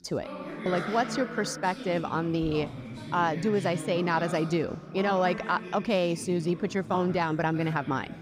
to it. Like what's your perspective on the uh, do as I say, not as I do? You know, like, uh, okay, Susie, put your phone down, but I'm gonna have mine.